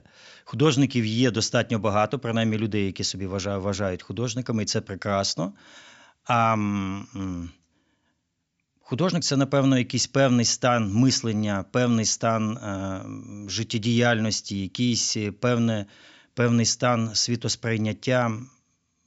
художників є достатньо багато, принаймні людей, які собі вважають художниками, і це прекрасно. А художник це, напевно, якийсь певний стан мислення, певний стан життєдіяльності, якийсь певний, певний стан світосприйняття.